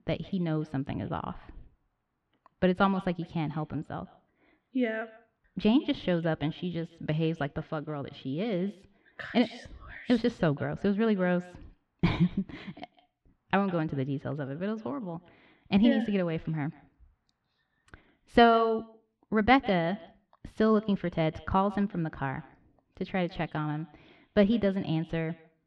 that he knows something is off. But it's almost like he can't help himself. Yeah. Jane just shows up and she just behaves like the fuck girl that she is. God, it, she's the worst. It was just so gross. It was really gross. I won't go into the details of it, but it was horrible. And he yeah. needs to get away from her. So, Rebecca, still looking for Ted, calls him from the car to try to check on him, but he doesn't answer.